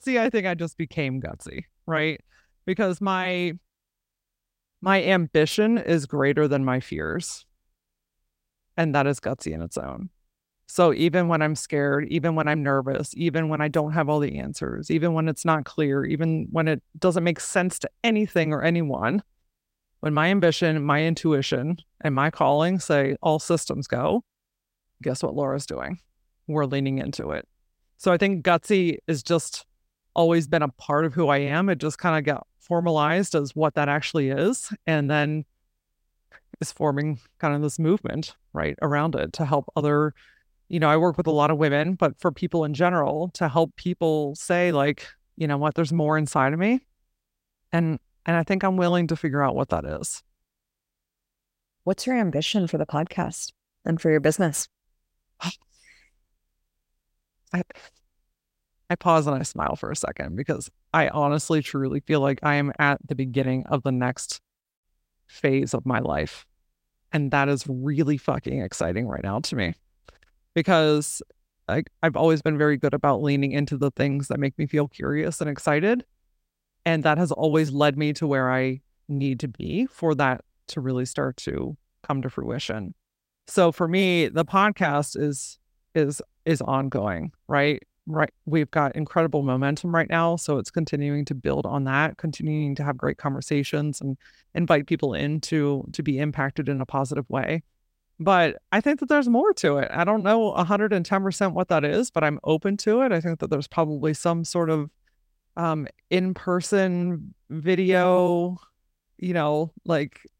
I think I just became gutsy, right? Because my my ambition is greater than my fears. And that is gutsy in its own. So even when I'm scared, even when I'm nervous, even when I don't have all the answers, even when it's not clear, even when it doesn't make sense to anything or anyone, when my ambition, my intuition, and my calling say all systems go. Guess what Laura's doing? We're leaning into it. So I think Gutsy is just always been a part of who I am. It just kind of got formalized as what that actually is. And then is forming kind of this movement, right, around it to help other, you know, I work with a lot of women, but for people in general to help people say, like, you know what, there's more inside of me. And and I think I'm willing to figure out what that is. What's your ambition for the podcast and for your business? I pause and I smile for a second because I honestly truly feel like I am at the beginning of the next phase of my life. And that is really fucking exciting right now to me because I, I've always been very good about leaning into the things that make me feel curious and excited. And that has always led me to where I need to be for that to really start to come to fruition. So for me, the podcast is, is, is ongoing, right? Right we've got incredible momentum right now, so it's continuing to build on that, continuing to have great conversations and invite people in to, to be impacted in a positive way. But I think that there's more to it. I don't know 110% what that is, but I'm open to it. I think that there's probably some sort of um, in-person video, you know, like